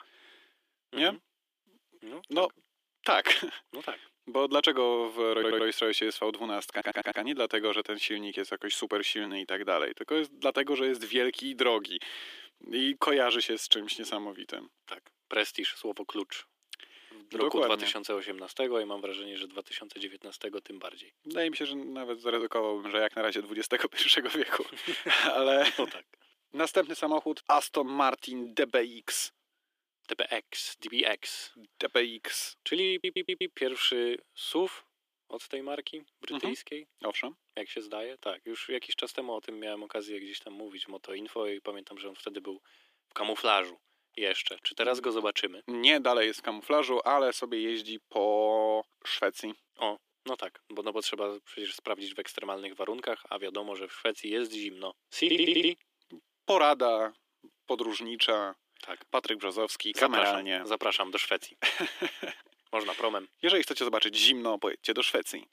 Nie? Mm-hmm. No, no, tak. Tak. no tak. No tak. Bo dlaczego w Royce Race jest V12? Nie dlatego, że ten silnik jest jakoś super silny i tak dalej. Tylko jest dlatego, że jest wielki i drogi i kojarzy się z czymś niesamowitym. Tak. Prestiż, słowo klucz w roku Dokładnie. 2018 i mam wrażenie, że 2019 tym bardziej. Wydaje mi się, że nawet zredukowałbym, że jak na razie XXI wieku, ale... No tak. Następny samochód Aston Martin DBX. DBX, DBX. DBX. Czyli pierwszy SUV od tej marki brytyjskiej. Owszem. Mhm. Jak się zdaje, tak. Już jakiś czas temu o tym miałem okazję gdzieś tam mówić moto Motoinfo i pamiętam, że on wtedy był w kamuflażu. Jeszcze. Czy teraz go zobaczymy? Nie, dalej jest w kamuflażu, ale sobie jeździ po Szwecji. O, no tak, bo, no, bo trzeba przecież sprawdzić w ekstremalnych warunkach, a wiadomo, że w Szwecji jest zimno. Si? Porada podróżnicza. Tak, Patryk Brzozowski, kameranie. Zapraszam do Szwecji. Można promem. Jeżeli chcecie zobaczyć zimno, pojedźcie do Szwecji.